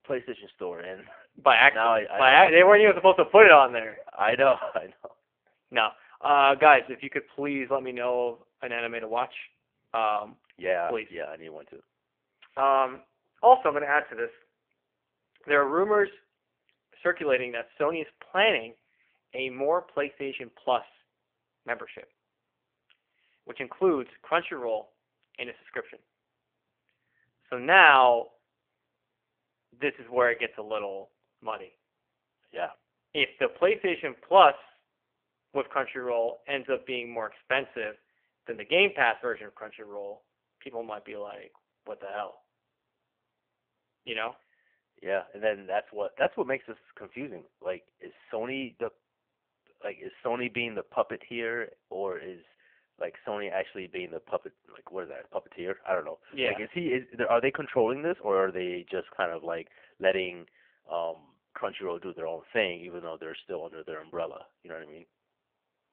playstation store and by accident I, I by I, they weren't even supposed to put it on there i know i know no uh, guys if you could please let me know of an anime to watch um, yeah please yeah i need one too um, also i'm going to add to this there are rumors circulating that sony is planning a more playstation plus membership which includes crunchyroll in a subscription so now this is where it gets a little muddy. Yeah. If the PlayStation Plus with Country Roll ends up being more expensive than the Game Pass version of Country Roll, people might be like, what the hell? You know? Yeah, and then that's what that's what makes this confusing. Like is Sony the like is Sony being the puppet here or is like Sony actually being the puppet, like what is that puppeteer? I don't know. Yeah. Like is he is Are they controlling this, or are they just kind of like letting um Crunchyroll do their own thing, even though they're still under their umbrella? You know what I mean? I